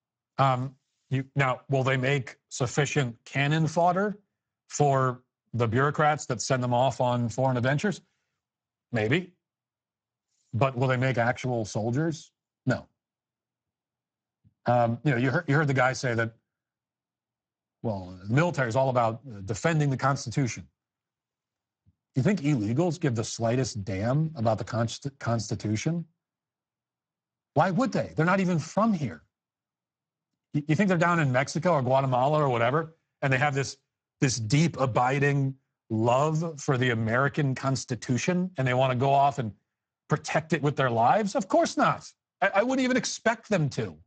Um, you, now, will they make sufficient cannon fodder for the bureaucrats that send them off on foreign adventures? Maybe, but will they make actual soldiers? No. Um, you know, you heard, you heard the guy say that. Well, the military is all about defending the Constitution. You think illegals give the slightest damn about the con- Constitution? Why would they? They're not even from here. You think they're down in Mexico or Guatemala or whatever, and they have this, this deep, abiding love for the American Constitution and they want to go off and protect it with their lives? Of course not. I, I wouldn't even expect them to.